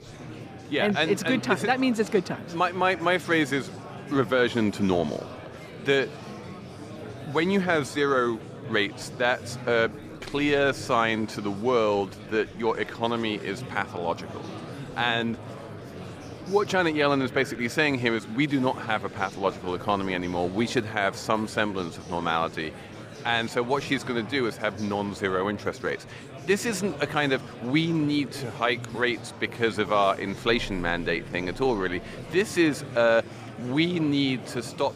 Yeah, and, and it's and good times. It, that means it's good times. My my my phrase is reversion to normal. That when you have zero rates, that's a clear sign to the world that your economy is pathological. And what janet yellen is basically saying here is we do not have a pathological economy anymore. we should have some semblance of normality. and so what she's going to do is have non-zero interest rates. this isn't a kind of we need to hike rates because of our inflation mandate thing at all, really. this is a, we need to stop